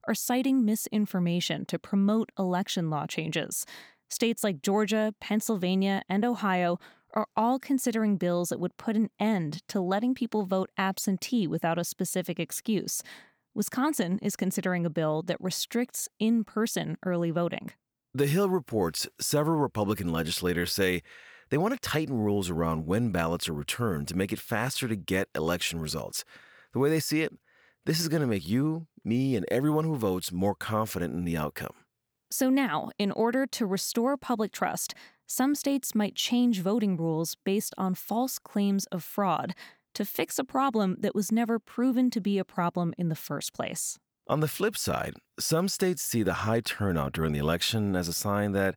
are citing misinformation to promote election law changes. States like Georgia, Pennsylvania, and Ohio. Are all considering bills that would put an end to letting people vote absentee without a specific excuse. Wisconsin is considering a bill that restricts in person early voting. The Hill reports several Republican legislators say they want to tighten rules around when ballots are returned to make it faster to get election results. The way they see it, this is going to make you, me, and everyone who votes more confident in the outcome. So now, in order to restore public trust, some states might change voting rules based on false claims of fraud to fix a problem that was never proven to be a problem in the first place. On the flip side, some states see the high turnout during the election as a sign that